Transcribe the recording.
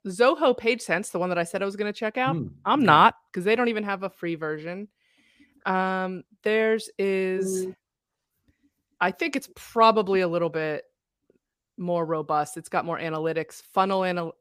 Zoho Page Sense, the one that I said I was going to check out. Mm. I'm not because they don't even have a free version. Um, theirs is. Mm. I think it's probably a little bit more robust it's got more analytics funnel anal-